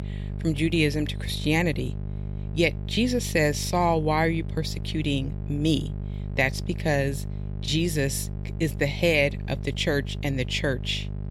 from Judaism to Christianity. Yet Jesus says, Saul, why are you persecuting me? That's because jesus is the head of the church and the church